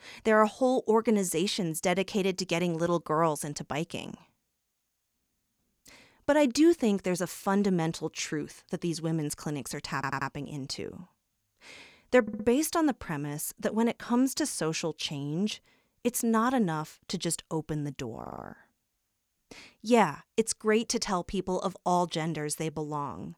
There are whole organizations dedicated to getting little girls into biking. But I do think there's a fundamental truth that these women's clinics are tapping into. They're based on the premise that when it comes to social change, it's not enough to just open the door. Yeah, it's great to tell people of all genders they belong.